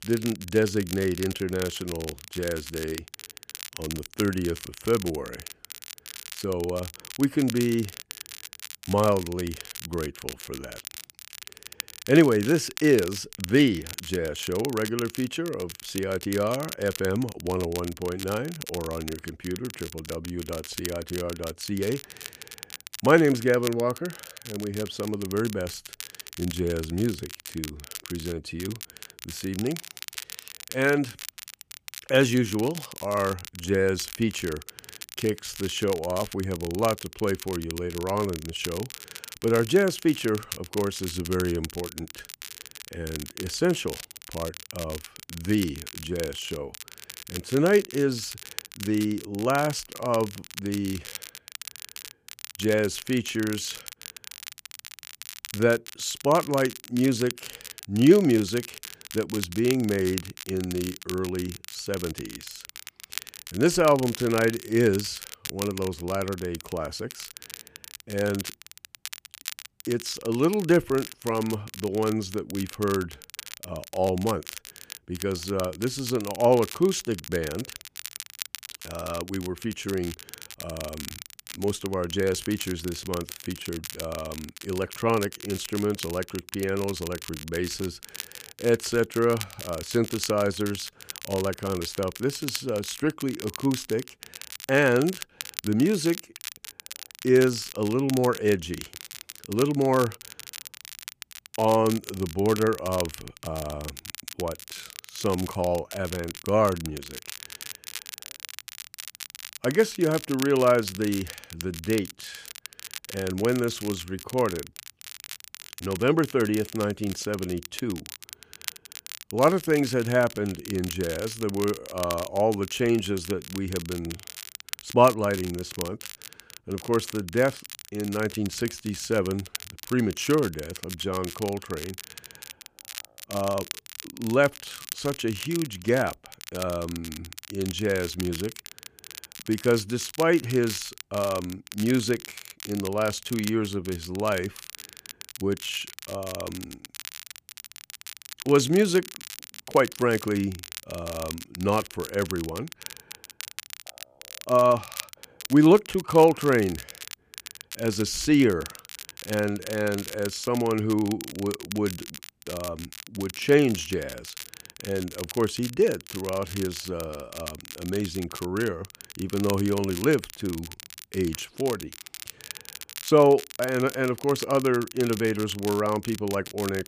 didn't designate International Jazz Day on the 30th of February. So uh we can be mildly grateful for that anyway this is the jazz show a regular feature of citr fm 101.9 or on your computer www.citr.ca my name is gavin walker and we have some of the very best in jazz music to present to you this evening and as usual our jazz feature Kicks the show off. We have a lot to play for you later on in the show. But our jazz feature, of course, is a very important and essential part of the jazz show. And tonight is the last of the jazz features that spotlight music, new music that was being made in the early 70s. And this album tonight is one of those latter-day classics, and it's a little different from the ones that we've heard uh, all month, because uh, this is an all-acoustic band. Uh, we were featuring um, most of our jazz features this month featured um, electronic instruments, electric pianos, electric basses, etc., uh, synthesizers. All that kind of stuff. This is uh, strictly acoustic, and the music is a little more edgy, a little more on the border of uh, what some call avant-garde music. I guess you have to realize the the date and when this was recorded, November thirtieth, nineteen seventy-two. A lot of things had happened in jazz. There were uh, all the changes that we have been spotlighting this month. And of course, the death in 1967, the premature death of John Coltrane, uh, left such a huge gap um, in jazz music. Because despite his um, music in the last two years of his life, which um, was music, Quite frankly, um, not for everyone. Uh, we looked to Coltrane as a seer and and as someone who w- would um, would change jazz, and of course he did throughout his uh, uh, amazing career, even though he only lived to age forty. So and and of course other innovators were around people like